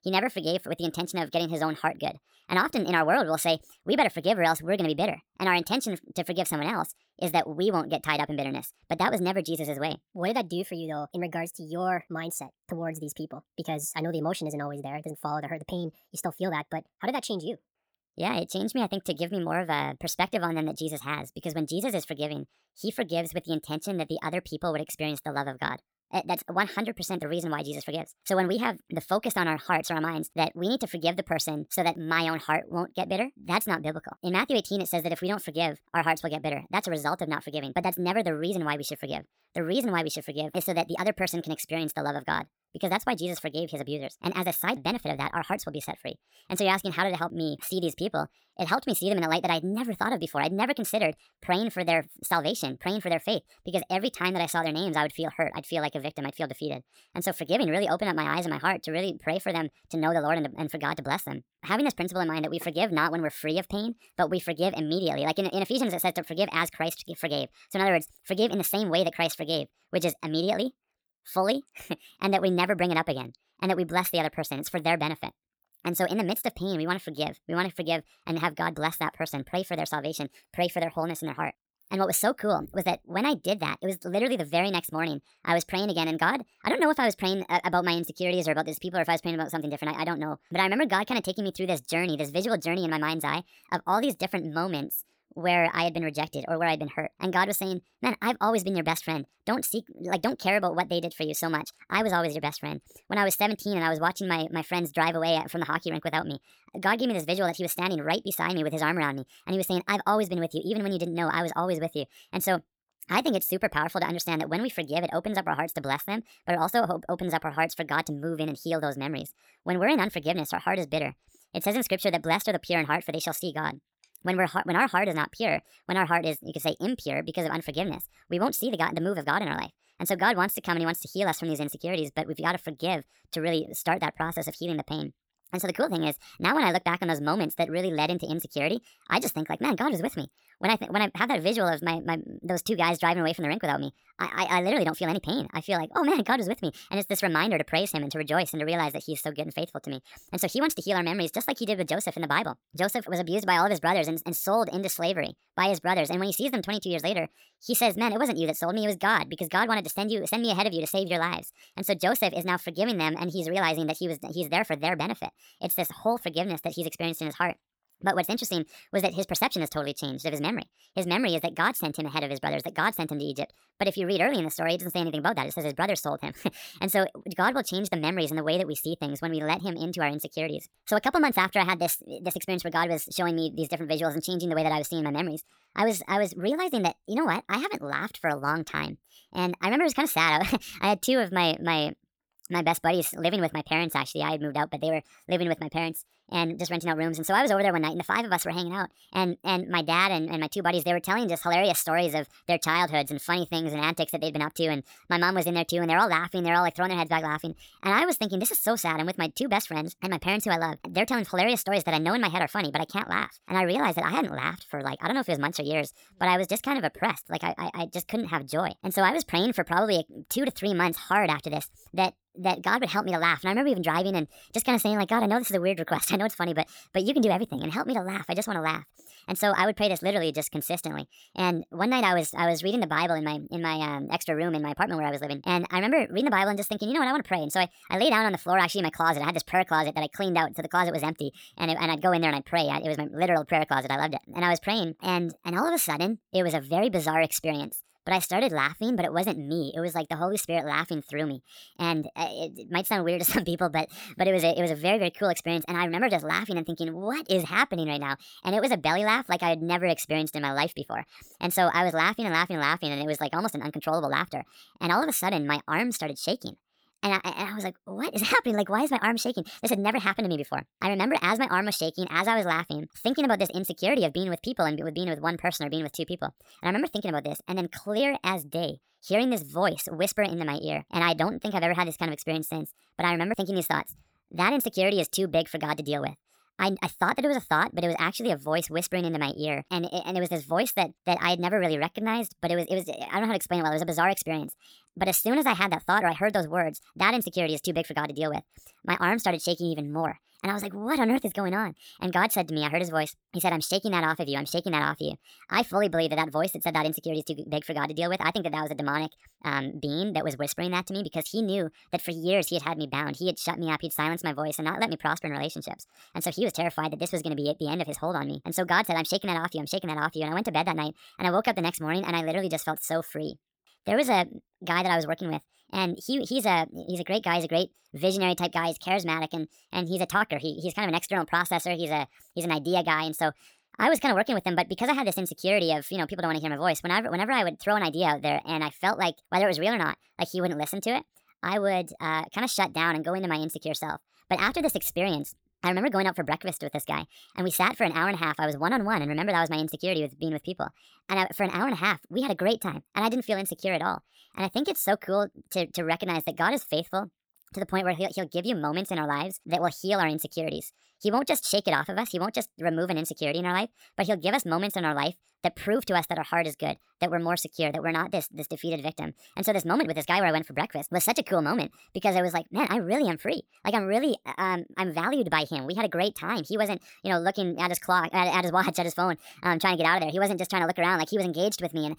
He never forgave with the intention of getting his own heart good. And often in our world, we'll say, we better forgive or else we're going to be bitter. And our intention to forgive someone else is that we won't get tied up in bitterness. But that was never Jesus' way. What did that do for you, though, in regards to your mindset towards these people? Because I know the emotion isn't always there, it doesn't follow the hurt, the pain. You still feel that. But how did that change you? Yeah, it changed me, I think, to give me more of a perspective on them that Jesus has. Because when Jesus is forgiving, he forgives with the intention that the other people would experience the love of God. That's 100% the reason why Jesus forgives. So when we have the focus on our hearts or our minds that we need to forgive the person so that my own heart won't get bitter, that's not biblical. In Matthew 18, it says that if we don't forgive, our hearts will get bitter. That's a result of not forgiving, but that's never the reason why we should forgive. The reason why we should forgive is so that the other person can experience the love of God. Because that's why Jesus forgave his abusers. And as a side benefit of that, our hearts will be set free. And so, you're asking, how did it help me see these people? It helped me see them in a light that I had never thought of before. I'd never considered praying for their salvation, praying for their faith, because every time that I saw their names, I would feel hurt. I'd feel like a victim. I'd feel defeated. And so, forgiving really opened up my eyes and my heart to really pray for them to know the Lord and, to, and for God to bless them. Having this principle in mind that we forgive not when we're free of pain, but we forgive immediately. Like in, in Ephesians, it says to forgive as Christ forgave. So, in other words, forgive in the same way that Christ forgave, which is immediately, fully, and that we never bring it up again, and that we bless the other person. It's for their benefit. And so, in the midst of pain, we want to forgive. We want to forgive and have God bless that person, pray for their salvation, pray for their wholeness in their heart. And what was so cool was that when I did that, it was literally the very next morning. I was praying again. And God, I don't know if I was praying about my insecurities or about these people or if I was praying about something different. I, I don't know. But I remember God kind of taking me through this journey, this visual journey in my mind's eye of all these different moments where I had been rejected or where I'd been hurt. And God was saying, Man, I've always been your best friend. Don't seek, like, don't care about what they did for you so much. I was always your best friend. When I was 17 and I was watching my my friends drive away from the hockey rink without me, God gave me this visual that he was standing right beside me with his arm around me and he was saying, "I've always been with you even when you didn't know I was always with you." And so, I think it's super powerful to understand that when we forgive, it opens up our hearts to bless them, but it also opens up our hearts for God to move in and heal those memories. When we're in unforgiveness, our heart is bitter. It says in Scripture that blessed are the pure in heart, for they shall see God when we're, when our heart is not pure, when our heart is you could say impure because of unforgiveness, we won't see the God, the move of God in our life, and so God wants to come and He wants to heal us from these insecurities, but we've got to forgive to really start that process of healing the pain and so the cool thing is now when I look back on those moments that really led into insecurity, I just think like, man, God was with me. When I th- when I have that visual of my my those two guys driving away from the rink without me, I, I I literally don't feel any pain. I feel like oh man, God was with me, and it's this reminder to praise Him and to rejoice and to realize that He's so good and faithful to me. And so He wants to heal our memories, just like He did with Joseph in the Bible. Joseph was abused by all of his brothers and and sold into slavery by his brothers, and when he sees them twenty two years later. He says, Man, it wasn't you that sold me, it was God, because God wanted to send you, send me ahead of you to save your lives. And so Joseph is now forgiving them and he's realizing that he was he's there for their benefit. It's this whole forgiveness that he's experienced in his heart. But what's interesting was that his perception has totally changed of his memory. His memory is that God sent him ahead of his brothers, that God sent him to Egypt but if you read early in the story it doesn't say anything about that it says his brother sold him and so god will change the memories and the way that we see things when we let him into our insecurities so a couple months after i had this this experience where god was showing me these different visuals and changing the way that i was seeing my memories i was i was realizing that you know what i haven't laughed for a long time and i remember it was kind of sad i had two of my my my best buddies living with my parents actually. I had moved out, but they were living with my parents and just renting out rooms. And so I was over there one night and the five of us were hanging out and and my dad and and my two buddies, they were telling just hilarious stories of their childhoods and funny things and antics that they'd been up to. And my mom was in there too and they're all laughing, they're all like throwing their heads back laughing. And I was thinking, this is so sad. And with my two best friends and my parents, who I love, they're telling hilarious stories that I know in my head are funny, but I can't laugh. And I realized that I hadn't laughed for like I don't know if it was months or years, but I was just kind of oppressed. Like I, I I just couldn't have joy. And so I was praying for probably two to three months hard after this that that God would help me to laugh. And I remember even driving and just kind of saying like God I know this is a weird request. I know it's funny but but you can do everything and help me to laugh. I just want to laugh. And so I would pray this literally just consistently. And one night I was I was reading the Bible in my in my um, extra room in my apartment where I was living, and I remember reading the Bible and just thinking, "You know what I want to pray?" And so I, I lay down on the floor actually in my closet. I had this prayer closet that I cleaned out, so the closet was empty and, it, and I'd go in there and I'd pray. I, it was my literal prayer closet. I loved it. and I was praying and and all of a sudden, it was a very bizarre experience. But I started laughing, but it wasn't me. it was like the Holy Spirit laughing through me, and it might sound weird to some people, but but it was a, it was a very, very cool experience. and I remember just laughing and thinking, "What is happening right now?" And it was a belly laugh like I had never experienced in my life before. And so I was laughing and laughing and laughing, and it was like almost an uncontrollable laughter, and all of a sudden, my arms started shaking. And I, and I was like, "What is happening? Like, why is my arm shaking? This had never happened to me before." I remember as my arm was shaking, as I was laughing, thinking about this insecurity of being with people and with being with one person or being with two people. And I remember thinking about this, and then clear as day, hearing this voice whisper into my ear. And I don't think I've ever had this kind of experience since. But I remember thinking these thoughts: that insecurity is too big for God to deal with. I I thought that it was a thought, but it was actually a voice whispering into my ear, and it, and it was this voice that that I had never really recognized. But it was it was I don't know how to explain it well. It was a bizarre experience. But as soon as I had that thought, or I heard those words, that insecurity is too big for God to deal with. My arms started shaking even more, and I was like, "What on earth is going on?" And God said to me, "I heard His voice." He said, "I'm shaking that off of you. I'm shaking that off of you." I fully believe that that voice that said that insecurity is too big for God to deal with, I think that that was a demonic um, being that was whispering that to me because he knew that for years he had had me bound. He had shut me up. He'd silenced my voice and not let me prosper in relationships. And so he was terrified that this was going to be the end of his hold on me. And so God said, I'm shaking that off you. I'm shaking that off you. And I went to bed that night and I woke up the next morning and I literally just felt so free. There was a. Guy that I was working with, and he—he's a—he's a great guy. He's a great visionary type guy. He's charismatic, and and he's a talker. He—he's kind of an external processor. He's a—he's an idea guy. And so I was kind of working with him, but because I had this insecurity of you know people don't want to hear my voice whenever whenever I would throw an idea out there, and I felt like whether it was real or not, like he wouldn't listen to it, I would uh, kind of shut down and go into my insecure self. But after this experience, I remember going out for breakfast with this guy, and we sat for an hour and a half. I was one on one, and remember that was my insecurity with being with people. And I, for an hour and a half, we had a great time, and I didn't feel insecure at all. And I think it's so cool to to recognize that God is faithful to the point where He he'll, he'll give you moments in our lives that will heal our insecurities. He won't just shake it off of us. He won't just remove an insecurity in our life, but he'll give us moments in our life that prove to us that our heart is good, that we're more secure, that we're not this this defeated victim. And so, this moment with this guy where I went for breakfast was such a cool moment because I was like, "Man, I really am free." Like I'm really um, I'm valued by him. We had a great time. He wasn't you know looking at his clock, at, at his watch, at his phone, um, trying to get out of there. He wasn't just trying to look around. like he was engaged with me, and,